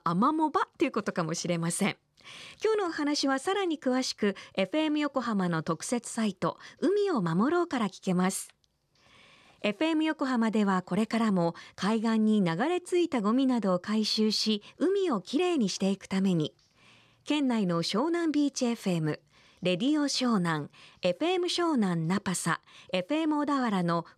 アマモ場ということかもしれません今日のお話はさらに詳しく FM 横浜の特設サイト海を守ろうから聞けます FM 横浜ではこれからも海岸に流れ着いたゴミなどを回収し海をきれいにしていくために県内の湘南ビーチ FM、レディオ湘南、FM 湘南ナパサ、FM 小田原の